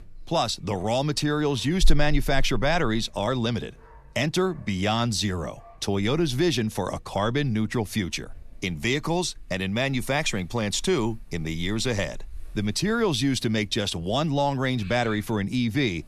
Plus, the raw materials used to manufacture batteries are limited. Enter Beyond Zero Toyota's vision for a carbon neutral future. In vehicles and in manufacturing plants, too, in the years ahead. The materials used to make just one long range battery for an EV